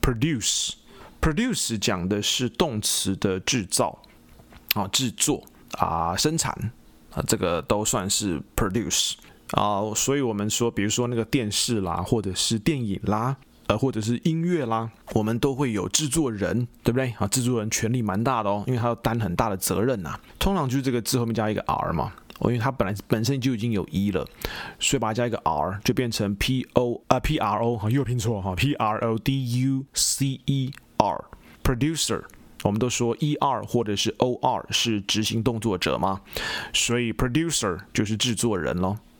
produce，produce 讲 produce 的是动词的制造，啊、哦，制作啊、呃，生产啊、呃，这个都算是 produce 啊、呃。所以，我们说，比如说那个电视啦，或者是电影啦，呃，或者是音乐啦，我们都会有制作人，对不对啊、哦？制作人权力蛮大的哦，因为他要担很大的责任呐、啊。通常就这个字后面加一个 r 嘛，哦、因为他本来本身就已经有一、e、了。所以把它加一个 r，就变成 p o 啊、呃、p r o 哈，P-R-O, 又有拼错哈 p r o d u c e r producer，我们都说 e r 或者是 o r 是执行动作者嘛，所以 producer 就是制作人咯